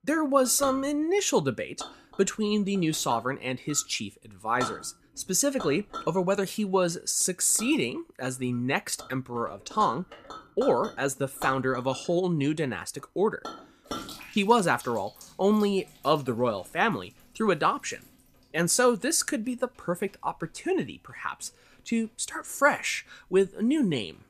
there was some initial debate between the new sovereign and his chief advisers, specifically over whether he was succeeding as the next Emperor of Tang. Or as the founder of a whole new dynastic order. He was, after all, only of the royal family through adoption. And so this could be the perfect opportunity, perhaps, to start fresh with a new name,